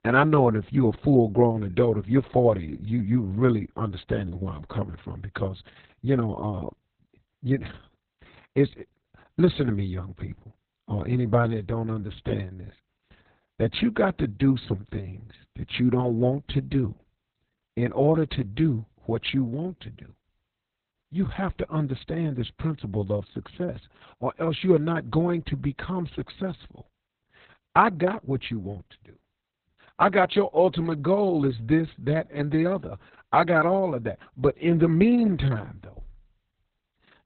And I know that If you're a full-grown adult, if you're forty, you you really understand where I'm coming from, because you know, uh, you know, it's, it, listen to me, young people, or anybody that don't understand this, that you got to do some things that you don't want to do, in order to do what you want to do. You have to understand this principle of success, or else you are not going to become successful. I got what you want to do. I got your ultimate goal is this, that, and the other. I got all of that. But in the meantime, though,